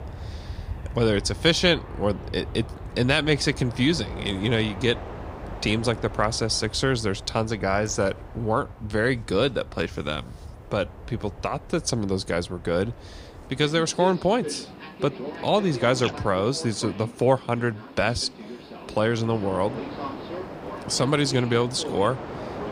whether it's efficient or it, it and that makes it confusing and you know you get teams like the process sixers there's tons of guys that weren't very good that played for them but people thought that some of those guys were good because they were scoring points but all these guys are yeah. pros these are the 400 best Players in the world, somebody's going to be able to score,